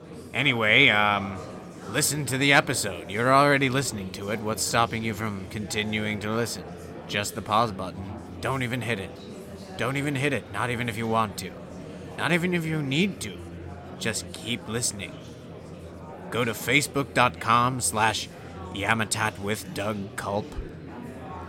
Anyway, um, listen to the episode. You're already listening to it. What's stopping you from continuing to listen? Just the pause button. Don't even hit it. Don't even hit it. Not even if you want to. Not even if you need to. Just keep listening. Go to facebook.com slash Culp.